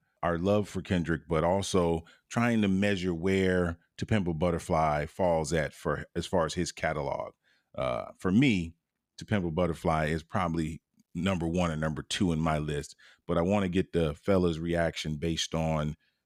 our love for Kendrick, but also trying to measure where to Pimple Butterfly falls at for as far as his catalog. Uh, for me, to Pimple Butterfly is probably number one and number two in my list. But I want to get the fellas reaction based on